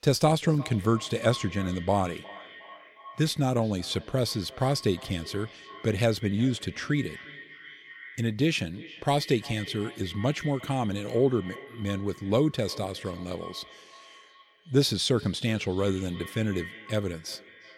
Testosterone converts to estrogen in the body. This not only suppresses prostate cancer but has been used to treat it. In addition, prostate cancer is much more common in older men with low testosterone levels. This is circumstantial rather than definitive evidence.